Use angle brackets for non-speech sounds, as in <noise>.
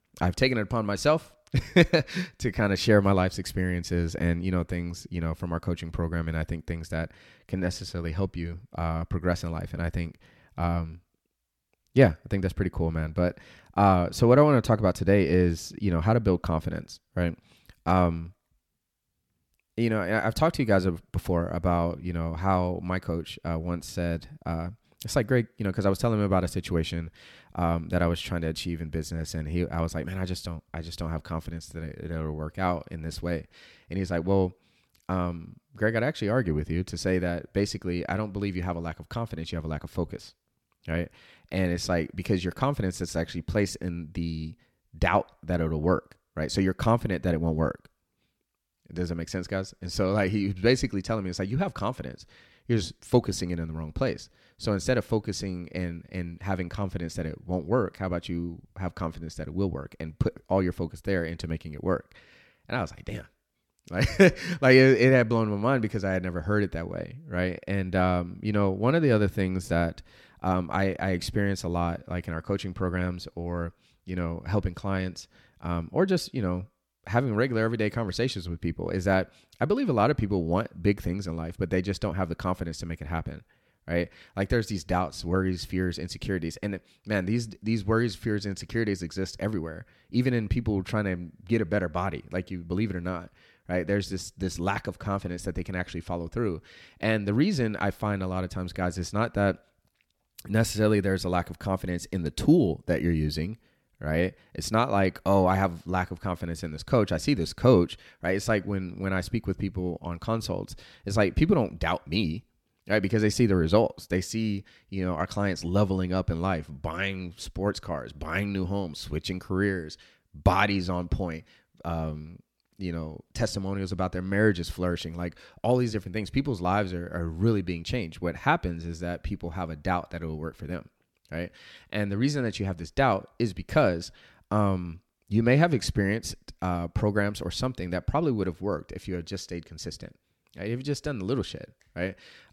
i've taken it upon myself <laughs> to kind of share my life's experiences and you know things you know from our coaching program and i think things that can necessarily help you uh progress in life and i think um yeah i think that's pretty cool man but uh so what i want to talk about today is you know how to build confidence right um you know i've talked to you guys before about you know how my coach uh, once said uh, it's like greg you know because i was telling him about a situation um, that i was trying to achieve in business and he i was like man i just don't i just don't have confidence that, it, that it'll work out in this way and he's like well um, greg i'd actually argue with you to say that basically i don't believe you have a lack of confidence you have a lack of focus right and it's like because your confidence is actually placed in the doubt that it'll work right so you're confident that it won't work does it make sense guys? And so like he was basically telling me it's like you have confidence you're just focusing it in the wrong place so instead of focusing and, and having confidence that it won't work, how about you have confidence that it will work and put all your focus there into making it work and I was like, damn like, <laughs> like it, it had blown my mind because I had never heard it that way right and um, you know one of the other things that um, I, I experience a lot like in our coaching programs or you know helping clients um, or just you know Having regular everyday conversations with people is that I believe a lot of people want big things in life, but they just don't have the confidence to make it happen right like there's these doubts, worries, fears, insecurities, and man these these worries, fears, insecurities exist everywhere, even in people trying to get a better body, like you believe it or not right there's this this lack of confidence that they can actually follow through and the reason I find a lot of times guys it's not that necessarily there's a lack of confidence in the tool that you're using right it's not like oh i have lack of confidence in this coach i see this coach right it's like when, when i speak with people on consults it's like people don't doubt me right because they see the results they see you know our clients leveling up in life buying sports cars buying new homes switching careers bodies on point um, you know testimonials about their marriages flourishing like all these different things people's lives are, are really being changed what happens is that people have a doubt that it will work for them Right, and the reason that you have this doubt is because um, you may have experienced uh, programs or something that probably would have worked if you had just stayed consistent. Right? If you've just done the little shit, right?